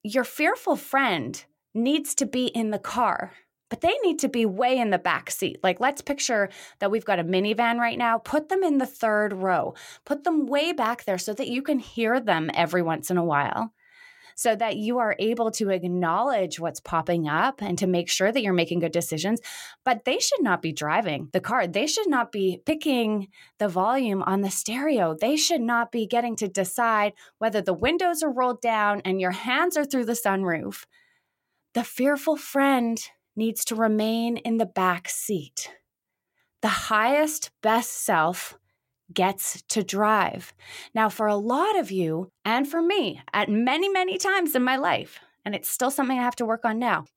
your fearful friend needs to be in the car. But they need to be way in the back seat. Like, let's picture that we've got a minivan right now. Put them in the third row. Put them way back there so that you can hear them every once in a while, so that you are able to acknowledge what's popping up and to make sure that you're making good decisions. But they should not be driving the car. They should not be picking the volume on the stereo. They should not be getting to decide whether the windows are rolled down and your hands are through the sunroof. The fearful friend. Needs to remain in the back seat. The highest, best self gets to drive. Now, for a lot of you, and for me, at many, many times in my life, and it's still something I have to work on now,